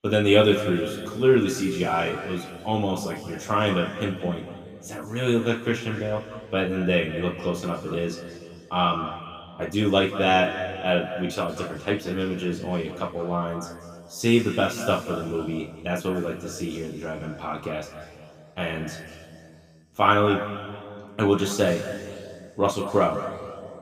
But then the other three was clearly CGI. It was almost like you're trying to pinpoint: Does that really look like Christian Bale? But in the day, and you look close enough, it is. Um, I do like that. Uh, we saw different types of images. Only a couple lines. Save the best stuff for the movie. That's what we like to see here at the Drive-In Podcast. And finally, I will just say, Russell Crowe.